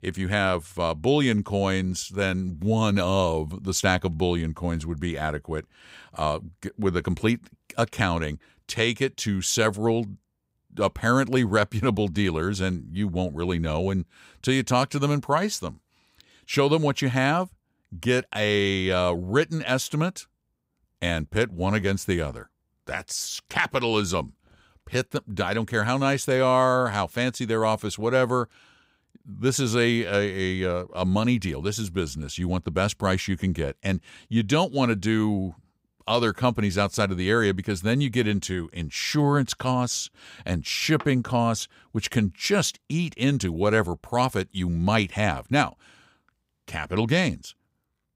If you have uh, bullion coins, then one of the stack of bullion coins would be adequate. Uh, with a complete accounting, take it to several apparently reputable dealers, and you won't really know until you talk to them and price them. Show them what you have get a uh, written estimate and pit one against the other. That's capitalism. Pit them I don't care how nice they are, how fancy their office, whatever. This is a a, a a money deal. This is business. You want the best price you can get. And you don't want to do other companies outside of the area because then you get into insurance costs and shipping costs, which can just eat into whatever profit you might have. Now, capital gains